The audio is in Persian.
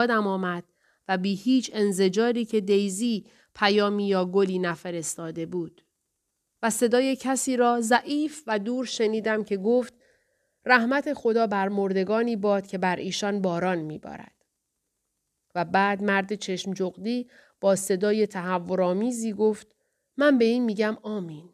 آمد و بی هیچ انزجاری که دیزی پیامی یا گلی نفرستاده بود. و صدای کسی را ضعیف و دور شنیدم که گفت رحمت خدا بر مردگانی باد که بر ایشان باران میبارد. و بعد مرد چشم جغدی با صدای تحورامیزی گفت من به این میگم آمین.